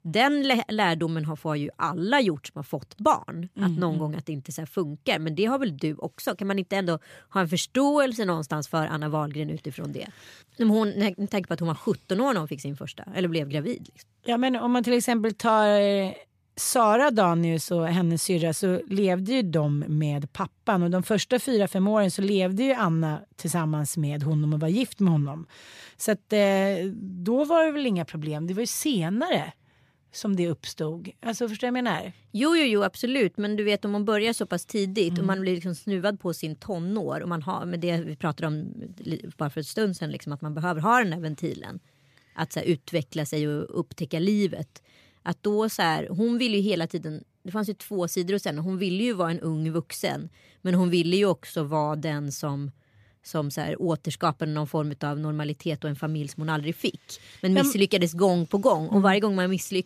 Den lärdomen har för ju alla gjort som har fått barn. Mm. Att någon gång att det inte så här funkar. Men det har väl du också? Kan man inte ändå ha en förståelse någonstans för Anna Wahlgren utifrån det? Hon, med tänker på att hon var 17 år när hon fick sin första. Eller blev gravid. Liksom. Ja men Om man till exempel tar Sara Daniels och hennes syrra så levde ju de med pappan. Och De första 4-5 åren så levde ju Anna tillsammans med honom och var gift med honom. Så att, då var det väl inga problem. Det var ju senare som det uppstod. Alltså förstår du jag menar? Jo jo jo absolut. Men du vet om man börjar så pass tidigt mm. och man blir liksom snuvad på sin tonår. Och man har med det vi pratade om bara för ett stund sedan. Liksom, att man behöver ha den där ventilen. Att så här, utveckla sig och upptäcka livet. Att då så här. Hon vill ju hela tiden. Det fanns ju två sidor och sen. Hon vill ju vara en ung vuxen. Men hon ville ju också vara den som som så återskapar någon form av normalitet och en familj som hon aldrig fick men misslyckades men... gång på gång och varje gång man